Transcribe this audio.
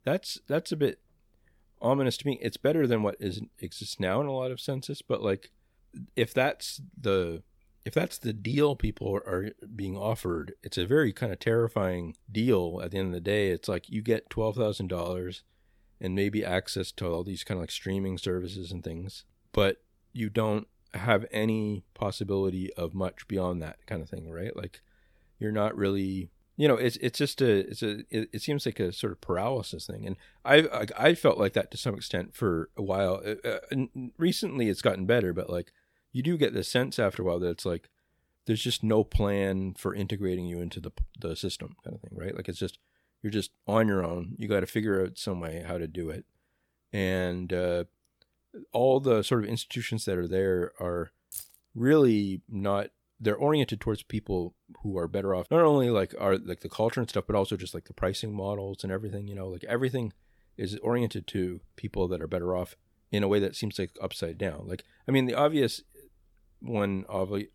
that's that's a bit ominous to me. It's better than what is, exists now in a lot of senses, but like if that's the if that's the deal people are being offered, it's a very kind of terrifying deal. At the end of the day, it's like you get twelve thousand dollars. And maybe access to all these kind of like streaming services and things, but you don't have any possibility of much beyond that kind of thing, right? Like, you're not really, you know, it's it's just a it's a it seems like a sort of paralysis thing. And i I felt like that to some extent for a while. And recently, it's gotten better, but like you do get the sense after a while that it's like there's just no plan for integrating you into the the system, kind of thing, right? Like it's just. You're just on your own. You got to figure out some way how to do it, and uh, all the sort of institutions that are there are really not. They're oriented towards people who are better off. Not only like are like the culture and stuff, but also just like the pricing models and everything. You know, like everything is oriented to people that are better off in a way that seems like upside down. Like, I mean, the obvious one obviously